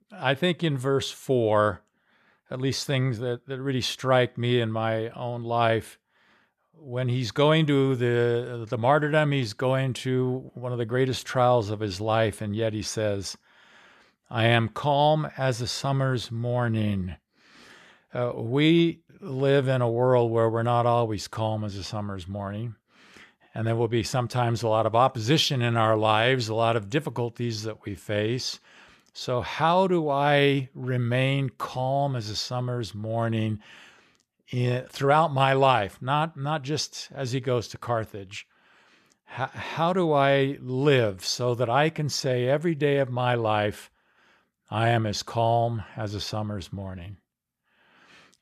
I think in verse four, at least things that, that really strike me in my own life, when he's going to the, the martyrdom, he's going to one of the greatest trials of his life, and yet he says, "I am calm as a summer's morning. Uh, we live in a world where we're not always calm as a summer's morning. And there will be sometimes a lot of opposition in our lives, a lot of difficulties that we face. So, how do I remain calm as a summer's morning throughout my life? Not, not just as he goes to Carthage. How, how do I live so that I can say every day of my life, I am as calm as a summer's morning?